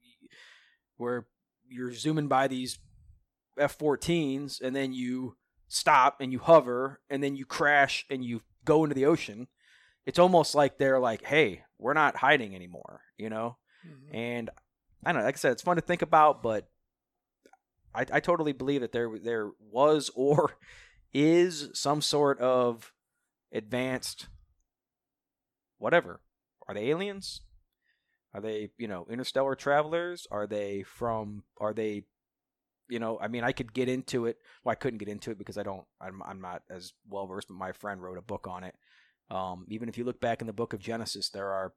where you're zooming by these F-14s, and then you stop and you hover, and then you crash and you go into the ocean. It's almost like they're like, hey, we're not hiding anymore, you know. Mm-hmm. And I don't know, like I said, it's fun to think about, but I I totally believe that there there was or. Is some sort of advanced whatever? Are they aliens? Are they you know interstellar travelers? Are they from? Are they you know? I mean, I could get into it. Well, I couldn't get into it because I don't. I'm, I'm not as well versed. But my friend wrote a book on it. um Even if you look back in the Book of Genesis, there are